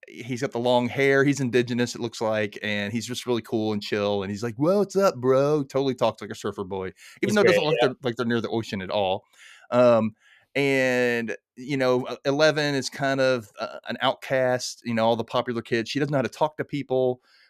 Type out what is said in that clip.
uh, he's got the long hair. He's indigenous. It looks like, and he's just really cool and chill. And he's like, "Well, what's up, bro?" Totally talks like a surfer boy, even it's though great, it doesn't look yeah. like, they're, like they're near the ocean at all. Um, and you know, Eleven is kind of a, an outcast. You know, all the popular kids. She doesn't know how to talk to people.